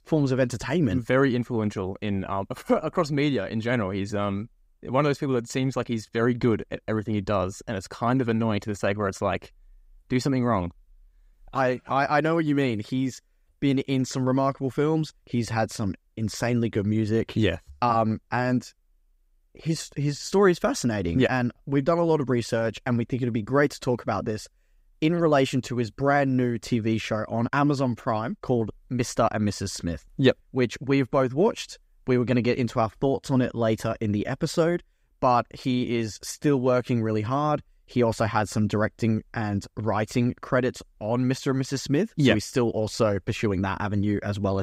forms of entertainment. Very influential in um, across media in general. He's um, one of those people that seems like he's very good at everything he does, and it's kind of annoying to the sake where it's like, do something wrong. I I, I know what you mean. He's been in some remarkable films. He's had some. Insanely good music, yeah. Um, and his his story is fascinating. Yeah. and we've done a lot of research, and we think it'd be great to talk about this in relation to his brand new TV show on Amazon Prime called Mister and Mrs. Smith. Yep, which we've both watched. We were going to get into our thoughts on it later in the episode, but he is still working really hard. He also had some directing and writing credits on Mister and Mrs. Smith, yep. so he's still also pursuing that avenue as well